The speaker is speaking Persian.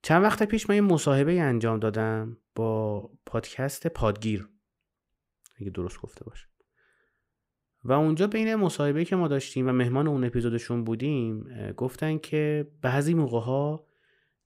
چند وقت پیش من یه مصاحبه انجام دادم با پادکست پادگیر اگه درست گفته باشه و اونجا بین مصاحبه که ما داشتیم و مهمان اون اپیزودشون بودیم گفتن که بعضی موقع ها